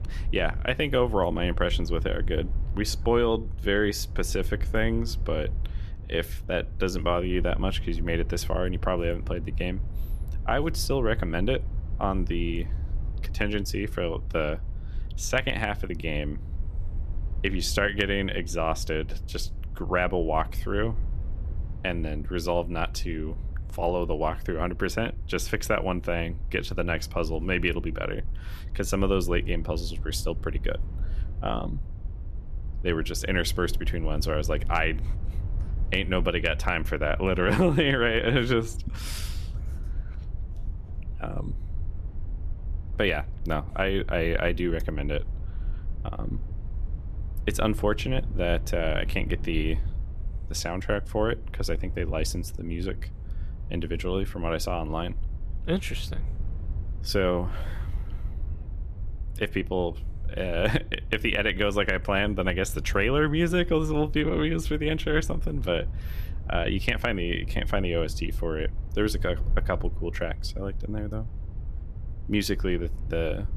Yeah, I think overall my impressions with it are good. We spoiled very specific things, but if that doesn't bother you that much because you made it this far and you probably haven't played the game, I would still recommend it on the contingency for the second half of the game if you start getting exhausted just grab a walkthrough and then resolve not to follow the walkthrough 100% just fix that one thing get to the next puzzle maybe it'll be better because some of those late game puzzles were still pretty good um, they were just interspersed between ones where i was like i ain't nobody got time for that literally right It was just um but yeah no i i, I do recommend it um it's unfortunate that uh, i can't get the the soundtrack for it because i think they licensed the music individually from what i saw online interesting so if people uh, if the edit goes like i planned then i guess the trailer music will be what we use for the intro or something but uh, you can't find the you can't find the ost for it there was a couple cool tracks i liked in there though musically the the